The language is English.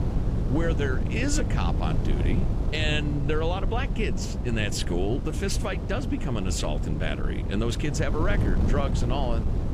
Where there is a cop on duty and there are a lot of black kids in that school, the fistfight does become an assault and battery. And those kids have a record and drugs and all. And,